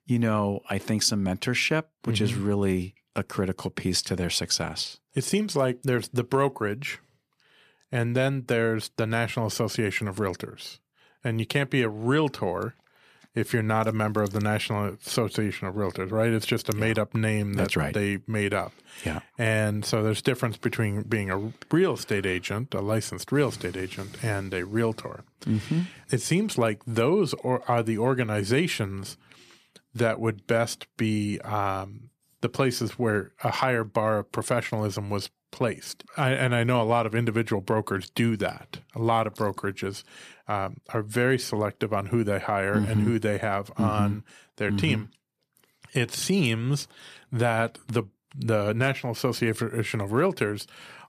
you know, I think some mentorship, which mm-hmm. is really a critical piece to their success. It seems like there's the brokerage and then there's the National Association of Realtors. And you can't be a realtor if you're not a member of the National Association of Realtors, right? It's just a made up name that That's right. they made up. Yeah. And so there's difference between being a real estate agent, a licensed real estate agent, and a realtor. Mm-hmm. It seems like those are the organizations that would best be. Um, the places where a higher bar of professionalism was placed, I, and I know a lot of individual brokers do that. A lot of brokerages um, are very selective on who they hire mm-hmm. and who they have mm-hmm. on their mm-hmm. team. It seems that the the National Association of Realtors,